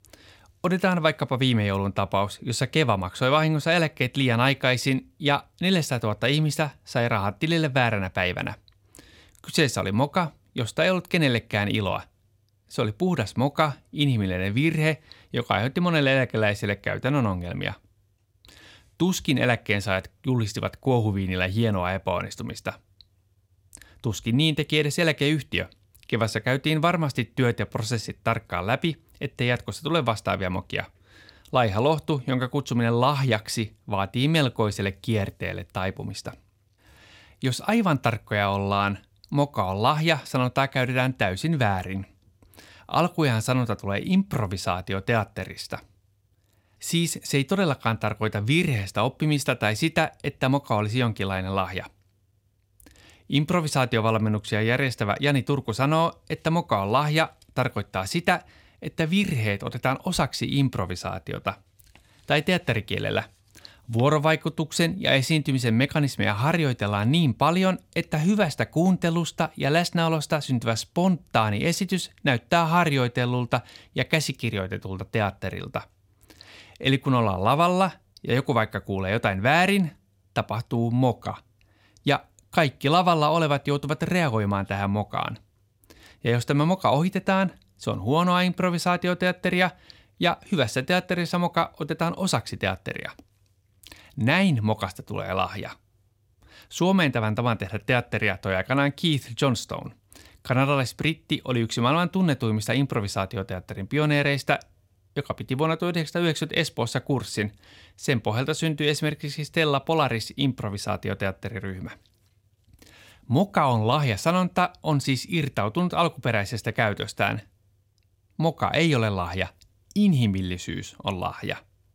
Odetaan vaikkapa viime joulun tapaus, jossa Keva maksoi vahingossa eläkkeet liian aikaisin ja 400 000 ihmistä sai rahat tilille vääränä päivänä. Kyseessä oli moka, josta ei ollut kenellekään iloa. Se oli puhdas moka, inhimillinen virhe, joka aiheutti monelle eläkeläiselle käytännön ongelmia. Tuskin eläkkeen julistivat kuohuviinillä hienoa epäonnistumista. Tuskin niin teki edes eläkeyhtiö. Keväässä käytiin varmasti työt ja prosessit tarkkaan läpi, ettei jatkossa tule vastaavia mokia. Laiha lohtu, jonka kutsuminen lahjaksi, vaatii melkoiselle kierteelle taipumista. Jos aivan tarkkoja ollaan. Moka on lahja, sanotaan käydetään täysin väärin. Alkujaan sanonta tulee improvisaatioteatterista. Siis se ei todellakaan tarkoita virheestä oppimista tai sitä, että moka olisi jonkinlainen lahja. Improvisaatiovalmennuksia järjestävä Jani Turku sanoo, että moka on lahja, tarkoittaa sitä, että virheet otetaan osaksi improvisaatiota. Tai teatterikielellä, Vuorovaikutuksen ja esiintymisen mekanismeja harjoitellaan niin paljon, että hyvästä kuuntelusta ja läsnäolosta syntyvä spontaani esitys näyttää harjoitellulta ja käsikirjoitetulta teatterilta. Eli kun ollaan lavalla ja joku vaikka kuulee jotain väärin, tapahtuu moka. Ja kaikki lavalla olevat joutuvat reagoimaan tähän mokaan. Ja jos tämä moka ohitetaan, se on huonoa improvisaatioteatteria ja hyvässä teatterissa moka otetaan osaksi teatteria näin mokasta tulee lahja. Suomeen tämän tavan tehdä teatteria toi aikanaan Keith Johnstone. Kanadalais-britti oli yksi maailman tunnetuimmista improvisaatioteatterin pioneereista, joka piti vuonna 1990 Espoossa kurssin. Sen pohjalta syntyi esimerkiksi Stella Polaris improvisaatioteatteriryhmä. Moka on lahja sanonta on siis irtautunut alkuperäisestä käytöstään. Moka ei ole lahja, inhimillisyys on lahja.